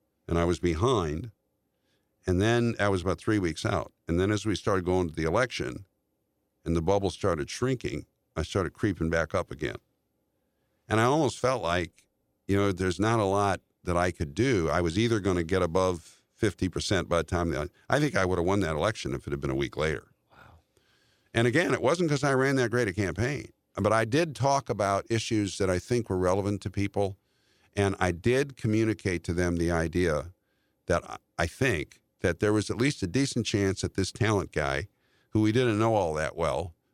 and I was behind. and then I was about three weeks out. And then as we started going to the election, and the bubble started shrinking, I started creeping back up again, and I almost felt like you know there's not a lot that I could do. I was either going to get above fifty percent by the time the I think I would have won that election if it had been a week later. Wow! And again, it wasn't because I ran that great a campaign, but I did talk about issues that I think were relevant to people, and I did communicate to them the idea that I think that there was at least a decent chance that this talent guy, who we didn't know all that well,